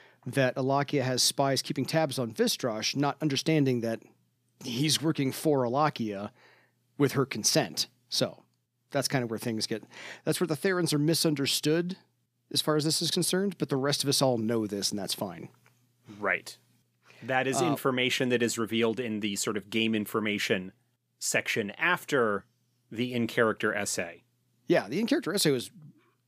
that Alakia has spies keeping tabs on Vistrash, not understanding that he's working for Alakia. With her consent. So, that's kind of where things get... That's where the Therans are misunderstood, as far as this is concerned, but the rest of us all know this, and that's fine. Right. That is uh, information that is revealed in the sort of game information section after the in-character essay. Yeah, the in-character essay was...